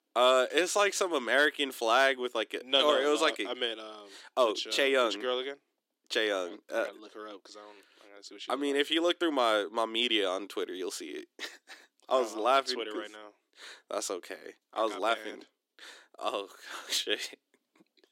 Uh, it's like some American flag with like a no. Oh, no it was no, like a, I, I meant, um, Oh, uh, Chae young girl again. Cheyung. Uh, look her up because I don't. I, gotta see what I mean, if you look through my my media on Twitter, you'll see it. I was oh, laughing on right now. That's okay. I, I was laughing. Mad. Oh gosh,